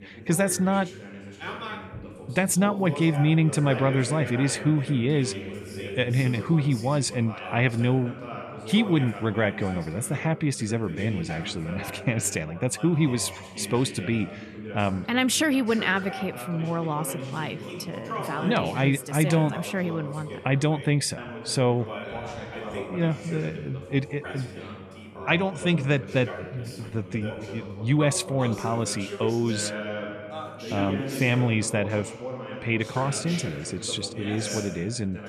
because that's not. That's not what gave meaning to my brother's life. It is who he is and, and who he was. And I have no he wouldn't regret going over. That's the happiest he's ever been was actually in Afghanistan. Like, that's who he was supposed to be. Um, and I'm sure he wouldn't advocate for more loss of life to validate no, I, his decisions. I don't I'm sure he wouldn't want that. I don't think so. So you know uh, it, it, it, I don't think that that that the u s foreign policy owes um, families that have paid a cost into this. It's just it is what it is. and